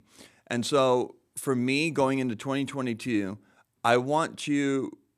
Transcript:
And so for me, going into 2022, I want to